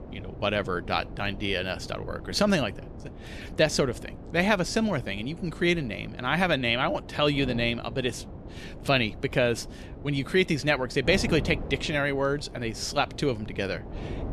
you know whatever dot dot or something like that, that sort of thing. They have a similar thing, and you can create a name. And I have a name. I won't tell you the name. But it's funny because when you create these networks, they basically take dictionary words and they slap two of them together,